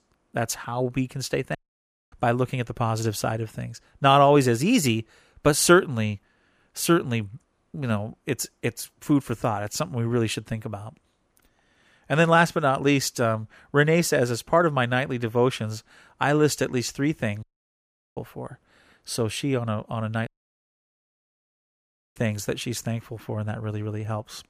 that's how we can stay thankful by looking at the positive side of things. Not always as easy, but certainly, certainly. You know, it's it's food for thought. It's something we really should think about. And then, last but not least, um, Renee says, as part of my nightly devotions, I list at least three things thankful for. So she, on a on a nightly things that she's thankful for, and that really really helps.